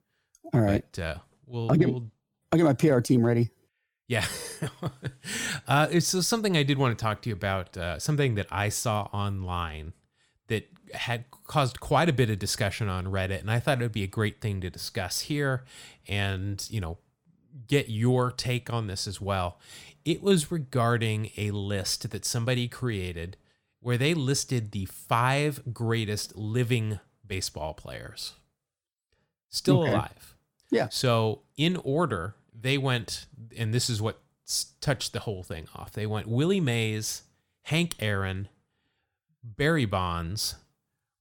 all right but, uh, we'll, I'll, get, we'll, I'll get my PR team ready. Yeah uh, it's something I did want to talk to you about uh, something that I saw online had caused quite a bit of discussion on Reddit and I thought it would be a great thing to discuss here and you know get your take on this as well. It was regarding a list that somebody created where they listed the five greatest living baseball players still okay. alive. Yeah. So in order they went and this is what touched the whole thing off. They went Willie Mays, Hank Aaron, Barry Bonds,